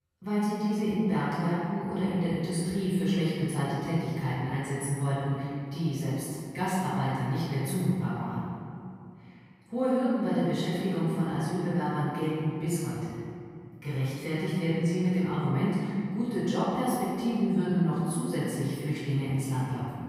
weil sie diese in Bergwerken oder in der Industrie für schlecht bezahlte Tätigkeiten einsetzen wollten, die selbst Gastarbeiter nicht mehr zumutbar waren. Hohe Hürden bei der Beschäftigung von Asylbewerbern gelten bis heute. Gerechtfertigt werden sie mit dem Argument, gute Jobperspektiven würden noch zusätzlich Flüchtlinge ins Land locken.